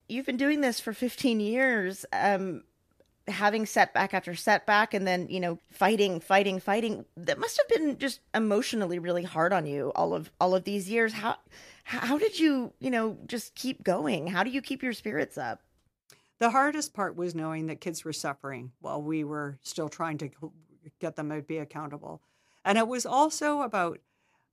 You've been doing this for 15 years, um, having setback after setback, and then you know fighting, fighting, fighting. That must have been just emotionally really hard on you all of all of these years. How how did you you know just keep going? How do you keep your spirits up? The hardest part was knowing that kids were suffering while we were still trying to get them to be accountable. And it was also about